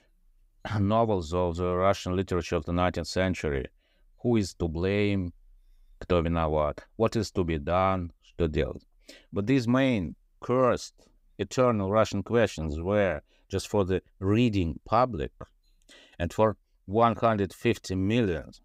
novels of the russian literature of the 19th century who is to blame what is to be done? To deal, but these main cursed eternal Russian questions were just for the reading public, and for 150 million